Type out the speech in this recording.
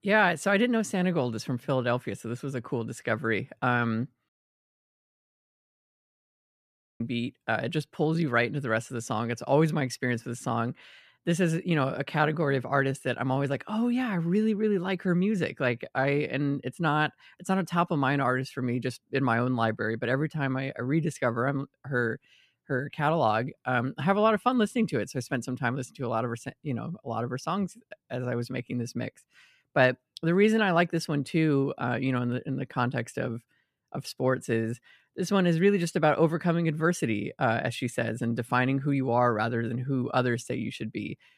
yeah so i didn't know santa gold is from philadelphia so this was a cool discovery um, opening beat uh, it just pulls you right into the rest of the song it's always my experience with the song this is you know a category of artists that i'm always like oh yeah i really really like her music like i and it's not it's not a top of mind artist for me just in my own library but every time i, I rediscover I'm her her catalog um I have a lot of fun listening to it so I spent some time listening to a lot of her you know a lot of her songs as I was making this mix but the reason I like this one too uh you know in the in the context of of sports is this one is really just about overcoming adversity uh as she says and defining who you are rather than who others say you should be